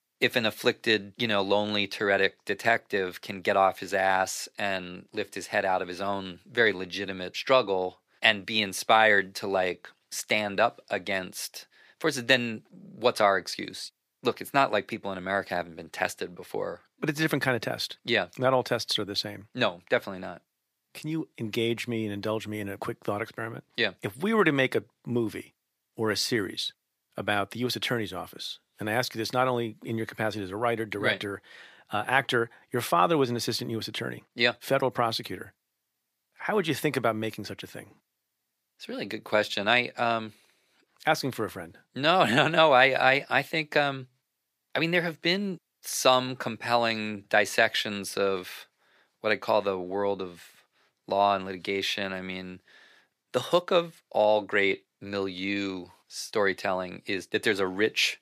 if an afflicted you know lonely turetic detective can get off his ass and lift his head out of his own very legitimate struggle and be inspired to like stand up against forces, then what's our excuse? Look, it's not like people in America haven't been tested before. But it's a different kind of test. Yeah. Not all tests are the same. No, definitely not. Can you engage me and indulge me in a quick thought experiment? Yeah. If we were to make a movie or a series about the US Attorney's Office, and I ask you this not only in your capacity as a writer, director, right. uh, actor, your father was an assistant US attorney. Yeah. Federal prosecutor. How would you think about making such a thing? It's a really good question. I um asking for a friend. No, no, no. I, I I think um I mean there have been some compelling dissections of what I call the world of law and litigation. I mean, the hook of all great milieu storytelling is that there's a rich